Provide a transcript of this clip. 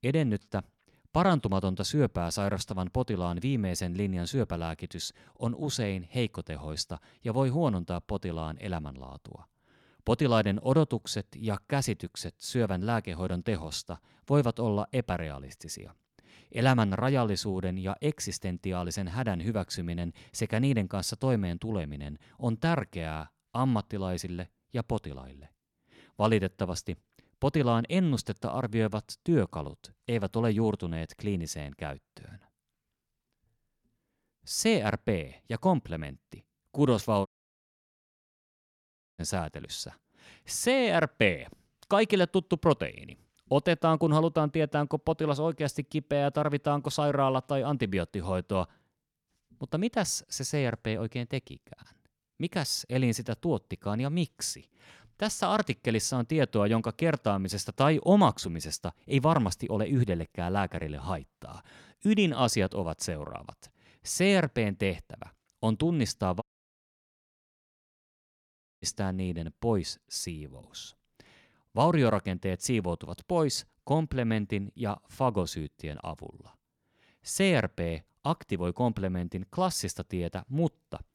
Edennyttä, parantumatonta syöpää sairastavan potilaan viimeisen linjan syöpälääkitys on usein heikkotehoista ja voi huonontaa potilaan elämänlaatua. Potilaiden odotukset ja käsitykset syövän lääkehoidon tehosta voivat olla epärealistisia. Elämän rajallisuuden ja eksistentiaalisen hädän hyväksyminen sekä niiden kanssa toimeen tuleminen on tärkeää ammattilaisille ja potilaille. Valitettavasti potilaan ennustetta arvioivat työkalut eivät ole juurtuneet kliiniseen käyttöön. CRP ja komplementti kudosvaurioiden tulehduksen säätelyssä. CRP, kaikille tuttu proteiini. Otetaan, kun halutaan tietää, onko potilas oikeasti kipeä ja tarvitaanko sairaala- tai antibioottihoitoa. Mutta mitäs se CRP oikein tekikään? Mikäs elin sitä tuottikaan ja miksi? Tässä artikkelissa on tietoa jonka kertaamisesta tai omaksumisesta ei varmasti ole yhdellekään lääkärille haittaa. Ydinasiat ovat seuraavat. CRP:n tehtävä on tunnistaa vaurioituneita käynnistää niiden pois siivous. Vauriorakenteet siivoutuvat pois komplementin ja fagosyyttien avulla. CRP Aktivoi komplementin klassista tietä, mutta